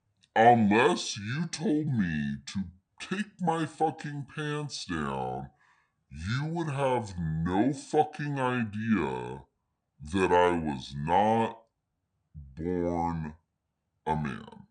unless you told me to take my fucking pants down you would have no fucking idea that i was not born a man